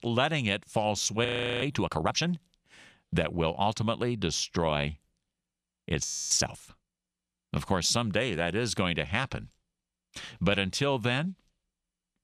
letting it fall sway to a corruption that will ultimately destroy itself. Of course, someday that is going to happen. But until then,